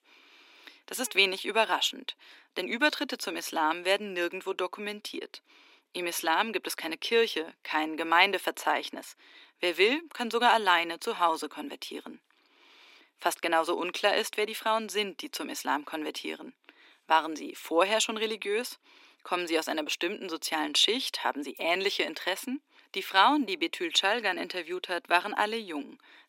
Das ist wenig überraschend. Denn Übertritte zum Islam werden nirgendwo dokumentiert. Im Islam gibt es keine Kirche, kein Gemeindeverzeichnis. Wer will, kann sogar alleine zu Hause konvertieren. Fast genauso unklar ist, wer die Frauen sind, die zum Islam konvertieren. Waren sie vorher schon religiös? Kommen sie aus einer bestimmten sozialen Schicht? Haben sie ähnliche Interessen? Die Frauen, die Betül Chalgan interviewt hat, waren alle jung.